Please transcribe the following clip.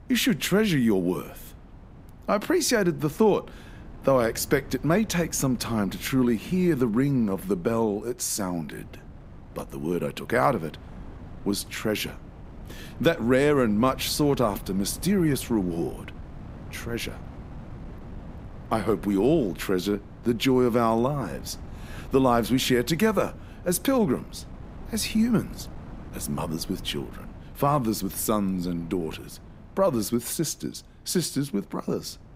You should treasure your worth. I appreciated the thought, though I expect it may take some time to truly hear the ring of the bell it sounded. But the word I took out of it was treasure that rare and much sought after mysterious reward treasure. I hope we all treasure the joy of our lives, the lives we share together as pilgrims, as humans, as mothers with children, fathers with sons and daughters, brothers with sisters, sisters with brothers,